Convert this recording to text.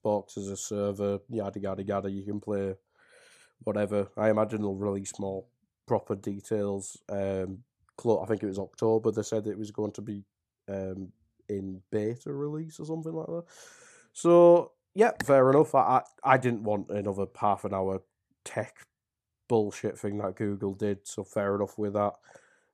as a server yada yada yada you can play whatever i imagine they'll release more proper details um I think it was October. They said it was going to be, um, in beta release or something like that. So yeah, fair enough. I, I I didn't want another half an hour tech bullshit thing that Google did. So fair enough with that.